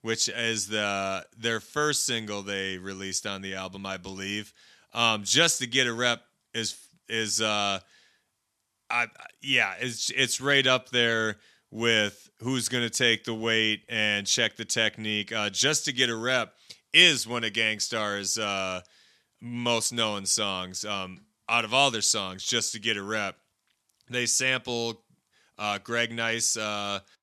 which is the their first single they released on the album, I believe. Um, just to get a rep is is, uh, I yeah, it's it's right up there. With who's going to take the weight and check the technique. Uh, just to get a rep is one of Gangstar's uh, most known songs um, out of all their songs. Just to get a rep. They sample uh, Greg Nice uh,